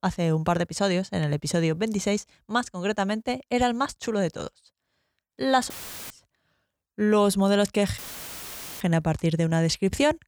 hace un par de episodios, en el episodio 26 más concretamente, era el más chulo de todos. Las opciones. Los modelos que generan imagen a partir de una descripción,